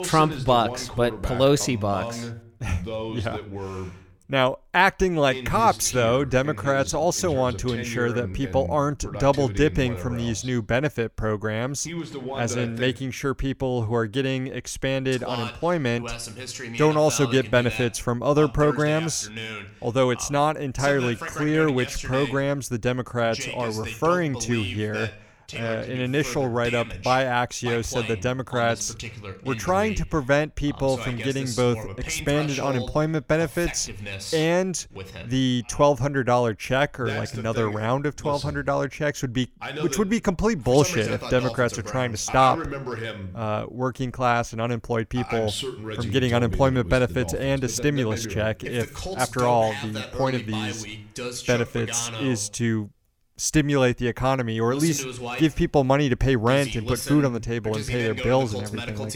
trump bucks, but pelosi bucks. yeah. now, acting like cops, though, democrats also want to ensure that people aren't double-dipping from these new benefit programs, as in making sure people who are getting expanded unemployment don't also get benefits from other programs, although it's not entirely clear which programs the democrats are referring to here. Uh, an initial write-up by axios said that democrats, we're trying to prevent people from getting both expanded unemployment benefits and the $1200 check or like another round of $1200 checks would be which would be complete bullshit if democrats are trying to stop uh, working class and unemployed people from getting unemployment benefits and a stimulus check if after all the point of these benefits is to stimulate the economy or at least Give people money to pay rent and put food on the table and pay their bills and everything